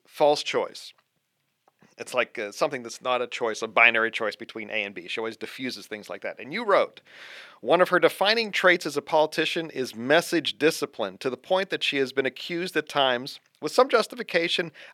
"false choice." It's like uh, something that's not a choice, a binary choice between A and B. She always diffuses things like that. And you wrote, one of her defining traits as a politician is message discipline, to the point that she has been accused at times, with some justification,